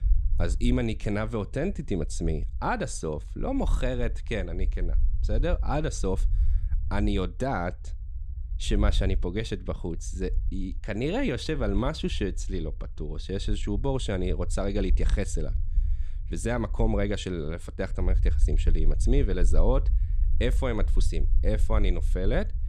אז אם אני כנה ואותנטית עם עצמי, עד הסוף, לא מוכרת, כן, אני כנה, בסדר? עד הסוף, אני יודעת שמה שאני פוגשת בחוץ, זה היא, כנראה יושב על משהו שאצלי לא פתור, או שיש איזשהו בור שאני רוצה רגע להתייחס אליו. וזה המקום רגע של לפתח את המערכת יחסים שלי עם עצמי, ולזהות איפה הם הדפוסים, איפה אני נופלת.